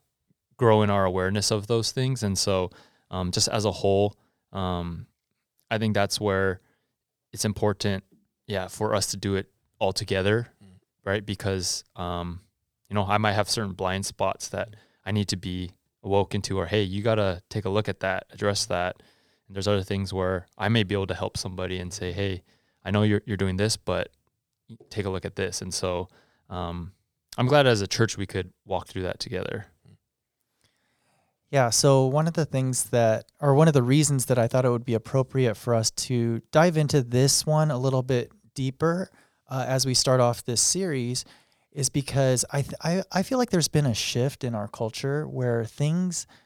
grow in our awareness of those things, and so um, just as a whole, um, I think that's where it's important, yeah, for us to do it all together, mm-hmm. right? Because um, you know, I might have certain blind spots that I need to be awoken to, or hey, you gotta take a look at that, address that. And there's other things where I may be able to help somebody and say, hey, I know you're you're doing this, but take a look at this, and so. Um, I'm glad, as a church, we could walk through that together. Yeah. So one of the things that, or one of the reasons that I thought it would be appropriate for us to dive into this one a little bit deeper uh, as we start off this series, is because I, th- I, I, feel like there's been a shift in our culture where things um,